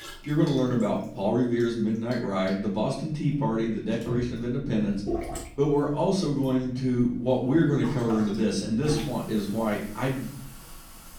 You're going to learn about Paul Revere's Midnight Ride, the Boston Tea Party, the Declaration of Independence, but we're also going to what we're going to cover into this, and this one is why I